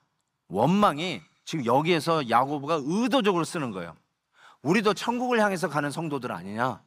원망이 지금 여기에서 야구부가 의도적으로 쓰는 거예요. 우리도 천국을 향해서 가는 성도들 아니냐,